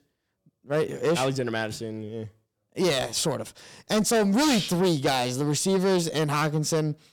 right? Ish. Alexander Madison. Yeah. yeah, sort of. And so really three guys, the receivers and Hawkinson.